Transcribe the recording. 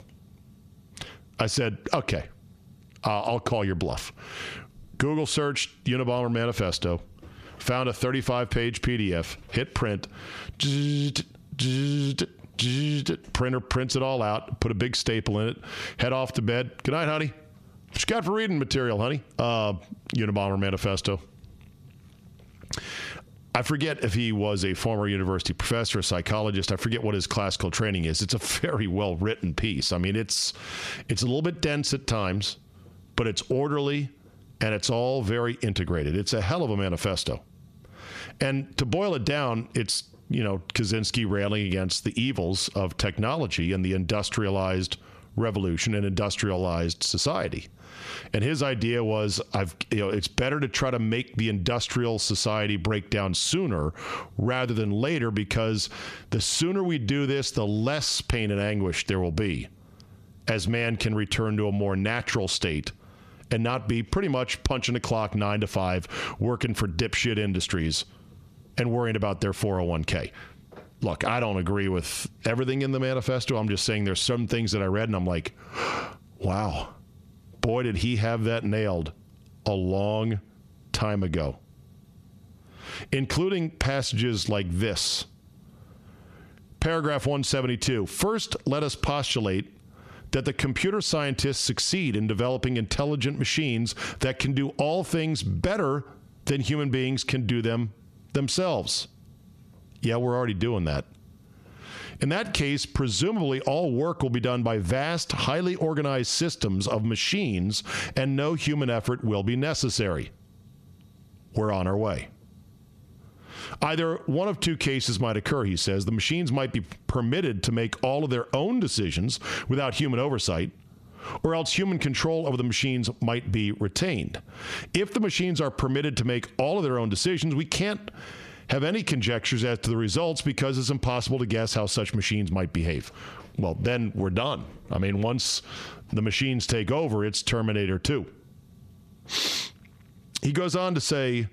I said, okay, uh, I'll call your bluff. Google searched Unabomber manifesto, found a 35 page PDF, hit print, printer prints it all out, put a big staple in it, head off to bed. Good night, honey. What you got for reading material, honey? Uh, Unabomber manifesto. I forget if he was a former university professor, a psychologist. I forget what his classical training is. It's a very well-written piece. I mean, it's, it's a little bit dense at times, but it's orderly and it's all very integrated. It's a hell of a manifesto. And to boil it down, it's, you know, Kaczynski railing against the evils of technology and the industrialized revolution and industrialized society and his idea was I've, you know, it's better to try to make the industrial society break down sooner rather than later because the sooner we do this the less pain and anguish there will be. as man can return to a more natural state and not be pretty much punching a clock nine to five working for dipshit industries and worrying about their 401k look i don't agree with everything in the manifesto i'm just saying there's some things that i read and i'm like wow. Boy, did he have that nailed a long time ago. Including passages like this paragraph 172. First, let us postulate that the computer scientists succeed in developing intelligent machines that can do all things better than human beings can do them themselves. Yeah, we're already doing that. In that case, presumably, all work will be done by vast, highly organized systems of machines and no human effort will be necessary. We're on our way. Either one of two cases might occur, he says. The machines might be permitted to make all of their own decisions without human oversight, or else human control over the machines might be retained. If the machines are permitted to make all of their own decisions, we can't. Have any conjectures as to the results because it's impossible to guess how such machines might behave. Well, then we're done. I mean, once the machines take over, it's Terminator 2. He goes on to say